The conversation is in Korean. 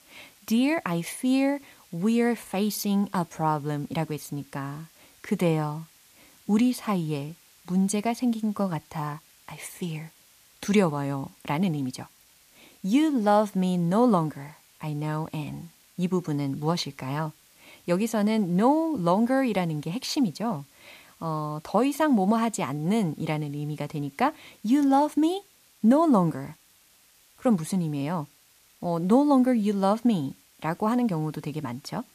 Dear, I fear We're facing a problem. 이라고 했으니까, 그대여. 우리 사이에 문제가 생긴 것 같아. I fear. 두려워요. 라는 의미죠. You love me no longer. I know and. 이 부분은 무엇일까요? 여기서는 no longer 이라는 게 핵심이죠. 어, 더 이상 뭐뭐하지 않는 이라는 의미가 되니까, You love me no longer. 그럼 무슨 의미예요? 어, no longer you love me. 라고 하는 경우도 되게 많죠.